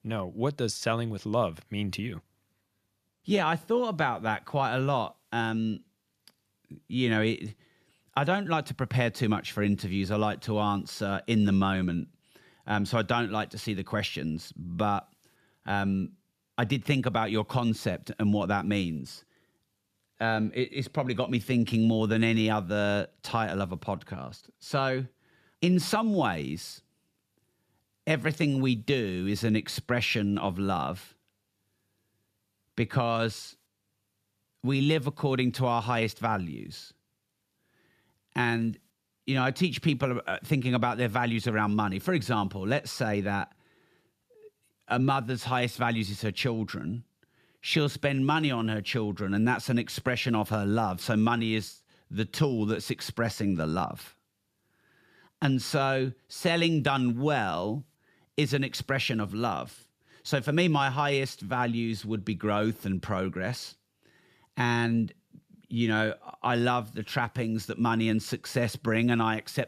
know what does Selling with Love mean to you? Yeah, I thought about that quite a lot. Um, you know it. I don't like to prepare too much for interviews. I like to answer in the moment. Um, so I don't like to see the questions, but um, I did think about your concept and what that means. Um, it, it's probably got me thinking more than any other title of a podcast. So, in some ways, everything we do is an expression of love because we live according to our highest values. And, you know, I teach people thinking about their values around money. For example, let's say that a mother's highest values is her children. She'll spend money on her children, and that's an expression of her love. So, money is the tool that's expressing the love. And so, selling done well is an expression of love. So, for me, my highest values would be growth and progress. And, you know, I love the trappings that money and success bring, and I